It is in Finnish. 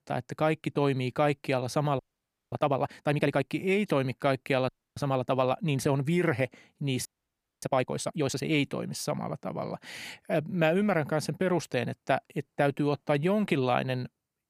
että kaikki toimii kaikkialla samalla tavalla, tai mikäli kaikki ei toimi kaikkialla samalla tavalla, niin se on virhe niissä paikoissa, joissa se ei toimi samalla tavalla. Mä ymmärrän kanssa sen perusteen, että, että täytyy ottaa jonkinlainen